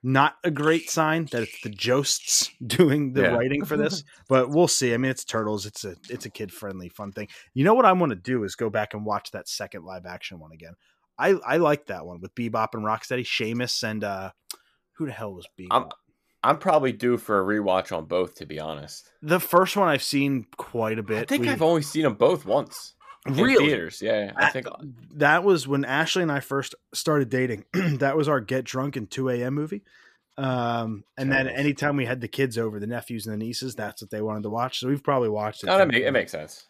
not a great sign that it's the josts doing the yeah. writing for this but we'll see i mean it's turtles it's a it's a kid friendly fun thing you know what i want to do is go back and watch that second live action one again I, I like that one with Bebop and Rocksteady, Seamus, and uh, who the hell was Bebop? I'm, I'm probably due for a rewatch on both, to be honest. The first one I've seen quite a bit. I think we've... I've only seen them both once in really? theaters. Yeah, I, I think that was when Ashley and I first started dating. that was our Get Drunk in 2 um, and 2 oh, a.m. movie. And then nice. anytime we had the kids over, the nephews and the nieces, that's what they wanted to watch. So we've probably watched it. No, it, make, it makes sense.